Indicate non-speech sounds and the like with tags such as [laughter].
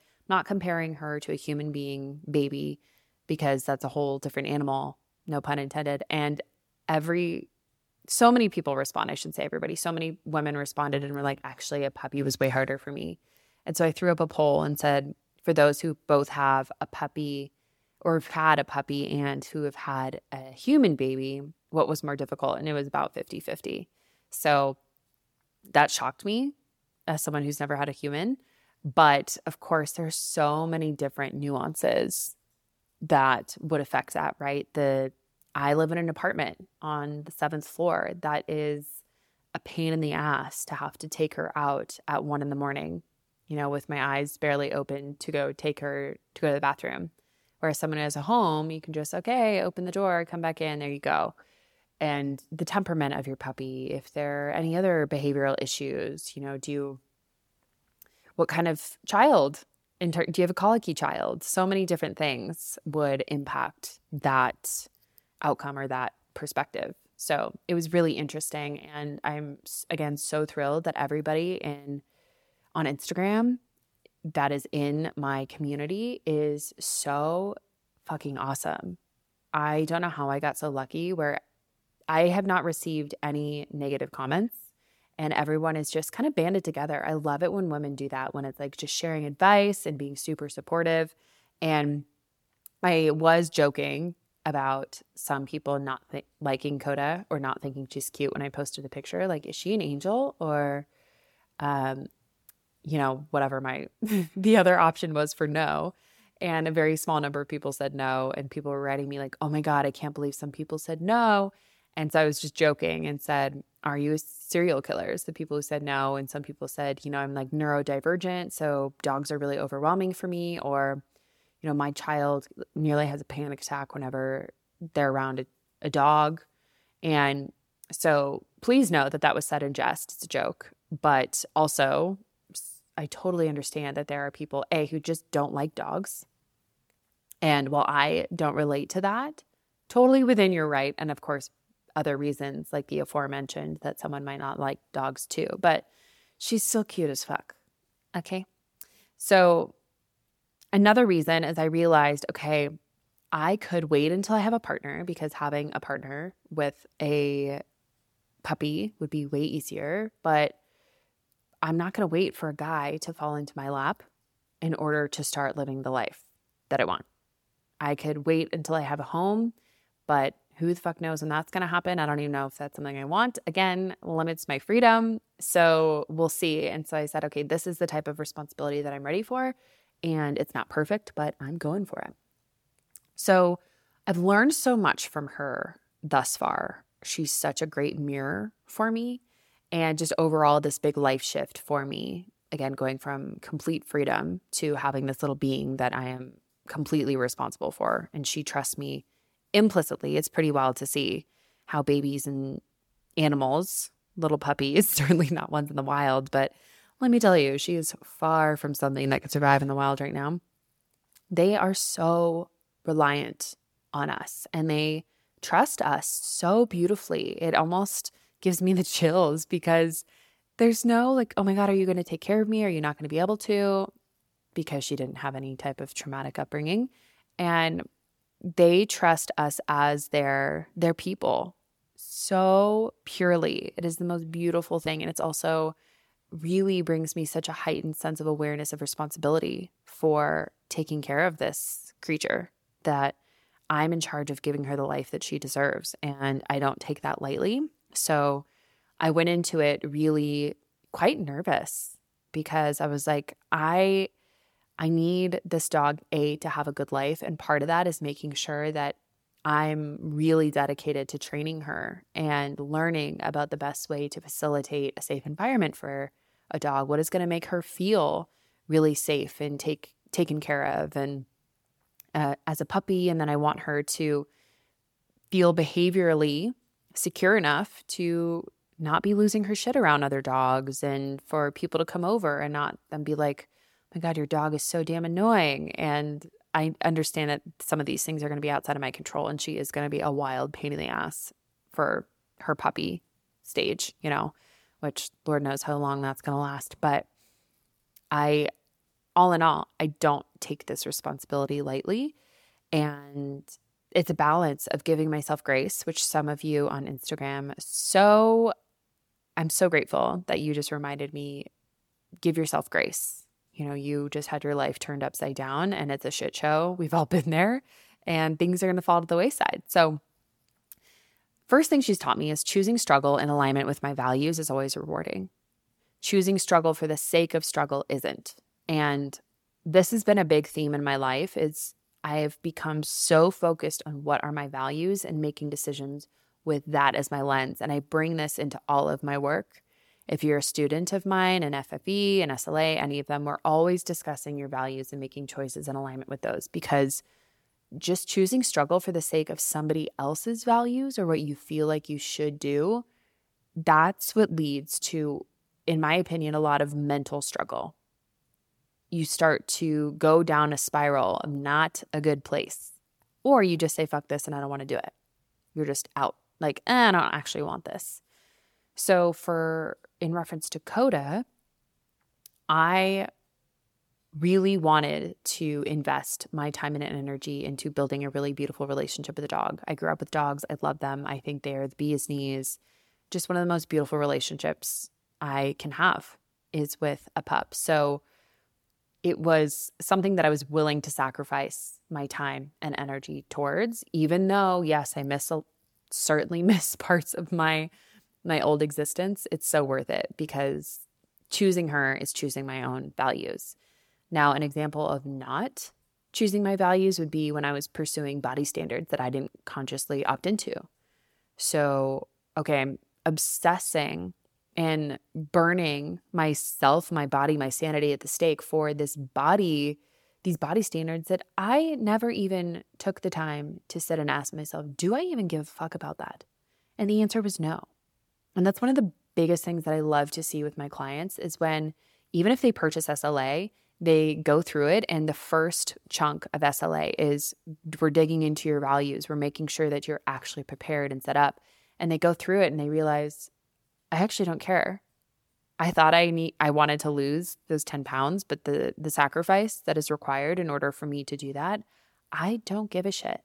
not comparing her to a human being baby because that's a whole different animal, no pun intended. And every so many people respond i should say everybody so many women responded and were like actually a puppy was way harder for me and so i threw up a poll and said for those who both have a puppy or have had a puppy and who have had a human baby what was more difficult and it was about 50-50 so that shocked me as someone who's never had a human but of course there's so many different nuances that would affect that right the I live in an apartment on the seventh floor. That is a pain in the ass to have to take her out at one in the morning, you know, with my eyes barely open to go take her to go to the bathroom. Whereas someone who has a home, you can just okay, open the door, come back in, there you go. And the temperament of your puppy, if there are any other behavioral issues, you know, do you, what kind of child? Do you have a colicky child? So many different things would impact that. Outcome or that perspective. So it was really interesting. And I'm again so thrilled that everybody in on Instagram that is in my community is so fucking awesome. I don't know how I got so lucky where I have not received any negative comments. And everyone is just kind of banded together. I love it when women do that, when it's like just sharing advice and being super supportive. And I was joking. About some people not th- liking Coda or not thinking she's cute when I posted the picture, like is she an angel or, um, you know whatever my [laughs] the other option was for no, and a very small number of people said no, and people were writing me like, oh my god, I can't believe some people said no, and so I was just joking and said, are you a serial killers the people who said no, and some people said, you know, I'm like neurodivergent, so dogs are really overwhelming for me, or. You know, my child nearly has a panic attack whenever they're around a, a dog. And so please know that that was said in jest. It's a joke. But also, I totally understand that there are people, A, who just don't like dogs. And while I don't relate to that, totally within your right. And of course, other reasons like the aforementioned that someone might not like dogs too. But she's still cute as fuck. Okay. So. Another reason is I realized, okay, I could wait until I have a partner because having a partner with a puppy would be way easier, but I'm not gonna wait for a guy to fall into my lap in order to start living the life that I want. I could wait until I have a home, but who the fuck knows when that's gonna happen? I don't even know if that's something I want. Again, limits my freedom. So we'll see. And so I said, okay, this is the type of responsibility that I'm ready for. And it's not perfect, but I'm going for it. So I've learned so much from her thus far. She's such a great mirror for me. And just overall, this big life shift for me, again, going from complete freedom to having this little being that I am completely responsible for. And she trusts me implicitly. It's pretty wild to see how babies and animals, little puppies, certainly not ones in the wild, but. Let me tell you, she is far from something that could survive in the wild right now. They are so reliant on us, and they trust us so beautifully. It almost gives me the chills because there's no like, oh my god, are you going to take care of me? Are you not going to be able to? Because she didn't have any type of traumatic upbringing, and they trust us as their their people so purely. It is the most beautiful thing, and it's also really brings me such a heightened sense of awareness of responsibility for taking care of this creature that I'm in charge of giving her the life that she deserves and I don't take that lightly so I went into it really quite nervous because I was like I I need this dog A to have a good life and part of that is making sure that I'm really dedicated to training her and learning about the best way to facilitate a safe environment for a dog what is going to make her feel really safe and take taken care of and uh, as a puppy and then I want her to feel behaviorally secure enough to not be losing her shit around other dogs and for people to come over and not then be like oh my god your dog is so damn annoying and I understand that some of these things are going to be outside of my control, and she is going to be a wild pain in the ass for her puppy stage, you know, which Lord knows how long that's going to last. But I, all in all, I don't take this responsibility lightly. And it's a balance of giving myself grace, which some of you on Instagram, so I'm so grateful that you just reminded me give yourself grace you know you just had your life turned upside down and it's a shit show we've all been there and things are going to fall to the wayside so first thing she's taught me is choosing struggle in alignment with my values is always rewarding choosing struggle for the sake of struggle isn't and this has been a big theme in my life is i have become so focused on what are my values and making decisions with that as my lens and i bring this into all of my work if you're a student of mine, an FFE, an SLA, any of them, we're always discussing your values and making choices in alignment with those because just choosing struggle for the sake of somebody else's values or what you feel like you should do, that's what leads to, in my opinion, a lot of mental struggle. You start to go down a spiral of not a good place, or you just say, fuck this, and I don't want to do it. You're just out. Like, eh, I don't actually want this. So, for in reference to CODA, I really wanted to invest my time and energy into building a really beautiful relationship with a dog. I grew up with dogs. I love them. I think they are the bee's knees. Just one of the most beautiful relationships I can have is with a pup. So, it was something that I was willing to sacrifice my time and energy towards. Even though, yes, I miss a, certainly miss parts of my. My old existence, it's so worth it because choosing her is choosing my own values. Now, an example of not choosing my values would be when I was pursuing body standards that I didn't consciously opt into. So, okay, I'm obsessing and burning myself, my body, my sanity at the stake for this body, these body standards that I never even took the time to sit and ask myself, do I even give a fuck about that? And the answer was no. And that's one of the biggest things that I love to see with my clients is when even if they purchase SLA, they go through it and the first chunk of SLA is we're digging into your values, we're making sure that you're actually prepared and set up, and they go through it and they realize, I actually don't care. I thought I need I wanted to lose those 10 pounds, but the the sacrifice that is required in order for me to do that, I don't give a shit